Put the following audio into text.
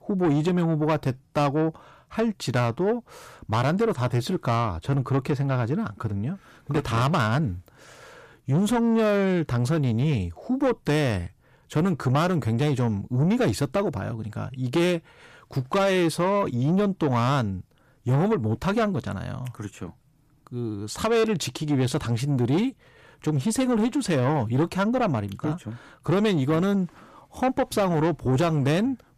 후보 이재명 후보가 됐다고 할지라도 말한 대로 다 됐을까 저는 그렇게 생각하지는 않거든요. 근데 그렇네. 다만 윤석열 당선인이 후보 때 저는 그 말은 굉장히 좀 의미가 있었다고 봐요. 그러니까 이게 국가에서 2년 동안 영업을 못하게 한 거잖아요. 그렇죠. 그, 사회를 지키기 위해서 당신들이 좀 희생을 해주세요. 이렇게 한 거란 말입니까? 그렇죠. 그러면 이거는 헌법상으로 보장된